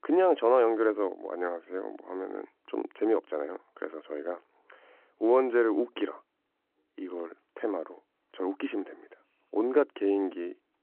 그냥 전화 연결해서 뭐 안녕하세요 뭐 하면은 좀 재미 없잖아요. 그래서 저희가 우원제를 웃기라 이걸 테마로 저를 웃기시면 됩니다. 온갖